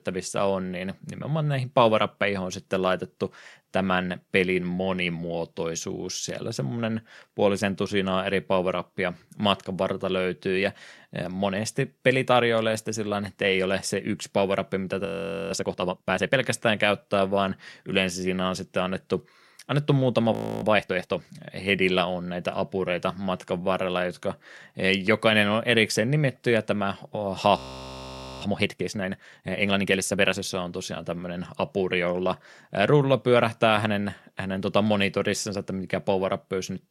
on, niin nimenomaan näihin power on sitten laitettu tämän pelin monimuotoisuus. Siellä semmoinen puolisen tusinaa eri power matkan varta löytyy ja monesti peli tarjoilee sitten silloin, että ei ole se yksi power mitä tässä kohtaa vaan pääsee pelkästään käyttämään, vaan yleensä siinä on sitten annettu annettu muutama vaihtoehto. Hedillä on näitä apureita matkan varrella, jotka jokainen on erikseen nimetty ja tämä hahmo headcase näin englanninkielisessä verässä on tosiaan tämmöinen apuri, jolla rulla pyörähtää hänen hänen tota että mikä power up nyt